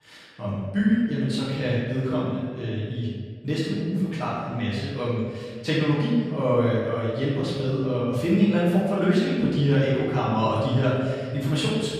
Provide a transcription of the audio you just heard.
om byen. Jamen så kan vedkommende øh, i næste uge forklare en masse om teknologi og, øh, og hjælpe os med at, at finde en eller anden form for løsning på de her ekokameraer og de her